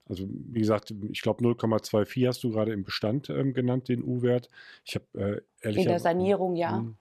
also wie gesagt ich glaube 0,24 hast du gerade im Bestand ähm, genannt den U-Wert ich habe äh, ehrlich in der sagen, Sanierung m- ja